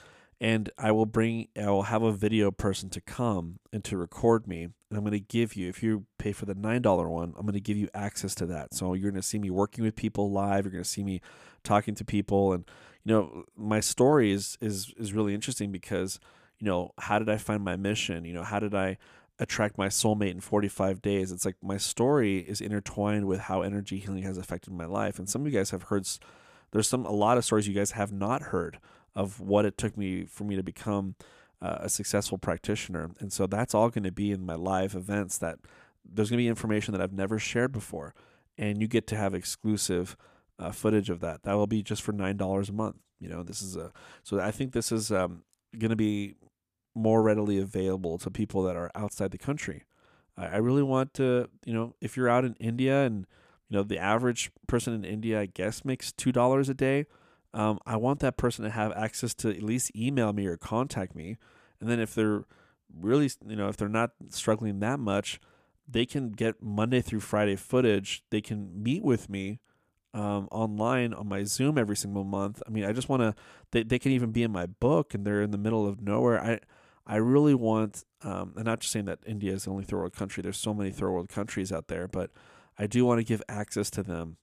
and I will bring, I will have a video person to come and to record me. And I'm going to give you, if you pay for the nine dollar one, I'm going to give you access to that. So you're going to see me working with people live. You're going to see me talking to people, and you know my story is is is really interesting because you know how did I find my mission? You know how did I Attract my soulmate in forty-five days. It's like my story is intertwined with how energy healing has affected my life. And some of you guys have heard. There's some a lot of stories you guys have not heard of what it took me for me to become uh, a successful practitioner. And so that's all going to be in my live events. That there's going to be information that I've never shared before, and you get to have exclusive uh, footage of that. That will be just for nine dollars a month. You know, this is a. So I think this is um, going to be. More readily available to people that are outside the country. I really want to, you know, if you're out in India and, you know, the average person in India, I guess, makes $2 a day, um, I want that person to have access to at least email me or contact me. And then if they're really, you know, if they're not struggling that much, they can get Monday through Friday footage. They can meet with me um, online on my Zoom every single month. I mean, I just want to, they, they can even be in my book and they're in the middle of nowhere. I, i really want i'm um, not just saying that india is the only third world country there's so many third world countries out there but i do want to give access to them